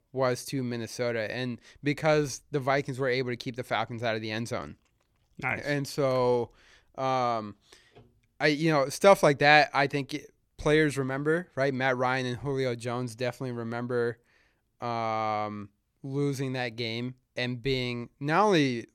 was to Minnesota and because the Vikings were able to keep the Falcons out of the end zone. nice. And so um, I, you know, stuff like that. I think it, players remember, right. Matt Ryan and Julio Jones definitely remember um, losing that game and being not only